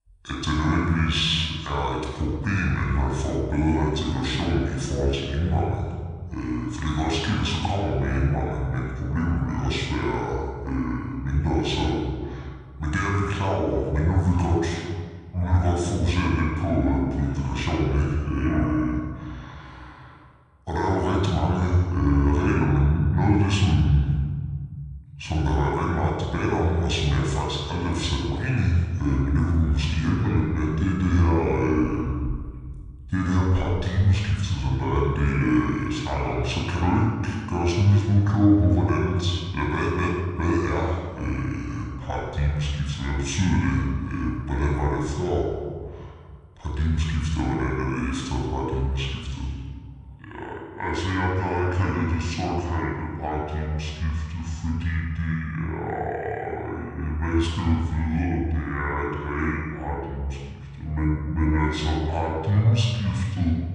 at det nødvendigvis er et problem, at man får bedre integration i forhold til indvandring. For det kan godt ske, at der så kommer med indvandring, men problemet vil jo også være mindre. Så, men det er vi klar over, men nu vil vi godt, nu vil vi godt fokusere lidt på på integration. Ikke? Mm. Og der er jo rigtig mange regler, men noget af det, som, som der har været rigtig meget debat om, og som jeg faktisk aldrig har sat mig ind i, men det kunne du måske hjælpe mig lidt med, det er det her... Det er det her paradigmeskiftet, som der er en del snak om. Så kan du ikke gøre sig en lille smule klogere på, hvordan, eller hvad, hvad, hvad er øh, paradigmeskiftet? Hvad betyder det? Hvordan var det før paradigmeskiftet, og hvordan er det efter paradigmeskiftet? Ja, altså jeg plejer at kalde det det såkaldte paradigmeskifte, fordi det er vanskeligt at vide, om det er et reelt paradigmeskift. Men, men altså paradigmeskiftet